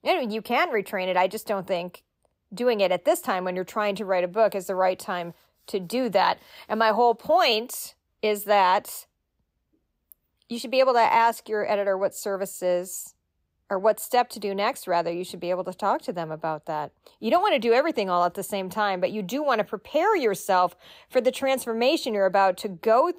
And you can retrain it, I just don't think. Doing it at this time when you're trying to write a book is the right time to do that. And my whole point is that you should be able to ask your editor what services. Or what step to do next rather you should be able to talk to them about that. You don't want to do everything all at the same time, but you do want to prepare yourself for the transformation you're about to go